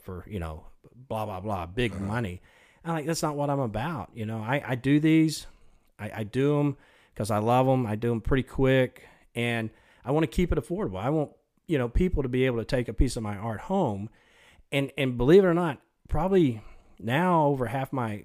for you know, blah blah blah, big mm-hmm. money." I'm like that's not what I'm about, you know. I, I do these, I, I do them because I love them. I do them pretty quick, and I want to keep it affordable. I want you know people to be able to take a piece of my art home, and and believe it or not, probably now over half my